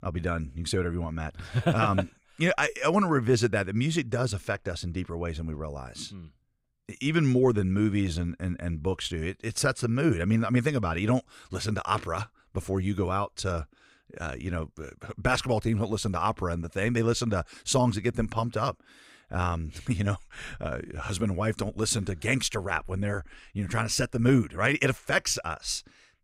I'll be done. You can say whatever you want, Matt. Um, you know, I, I want to revisit that. The music does affect us in deeper ways than we realize, mm-hmm. even more than movies and, and, and books do. It, it sets the mood. I mean, I mean, think about it. You don't listen to opera before you go out to, uh, you know, basketball teams don't listen to opera and the thing they listen to songs that get them pumped up. Um, you know, uh, husband and wife don't listen to gangster rap when they're you know trying to set the mood. Right? It affects us.